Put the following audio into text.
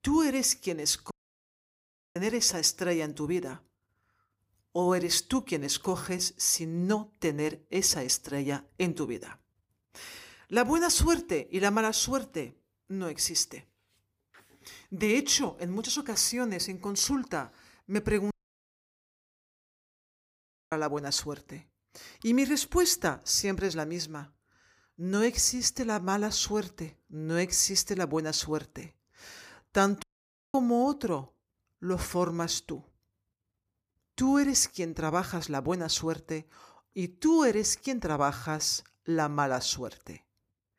Tú eres quien escoges tener esa estrella en tu vida. O eres tú quien escoges si no tener esa estrella en tu vida. La buena suerte y la mala suerte. No existe. De hecho, en muchas ocasiones, en consulta, me preguntáis para la buena suerte. Y mi respuesta siempre es la misma. No existe la mala suerte, no existe la buena suerte. Tanto como otro lo formas tú. Tú eres quien trabajas la buena suerte y tú eres quien trabajas la mala suerte.